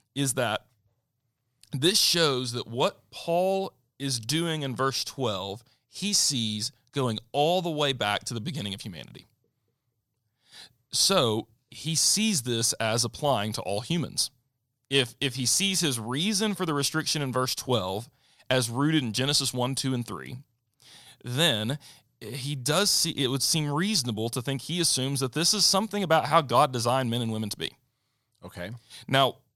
is that this shows that what Paul is doing in verse twelve he sees going all the way back to the beginning of humanity. So he sees this as applying to all humans. If if he sees his reason for the restriction in verse twelve as rooted in Genesis one two and three, then he does see it would seem reasonable to think he assumes that this is something about how God designed men and women to be okay now